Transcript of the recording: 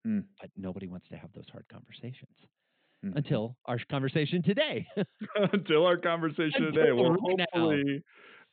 mm. Mm. but nobody wants to have those hard conversations Mm-hmm. Until, our until our conversation today, until our conversation today.